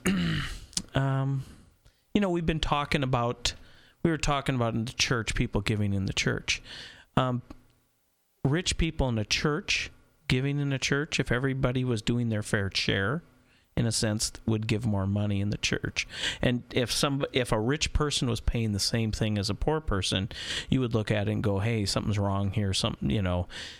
um, you know, we've been talking about—we were talking about in the church, people giving in the church. Um, rich people in a church giving in a church. If everybody was doing their fair share, in a sense, would give more money in the church. And if some—if a rich person was paying the same thing as a poor person, you would look at it and go, "Hey, something's wrong here." Some, you know,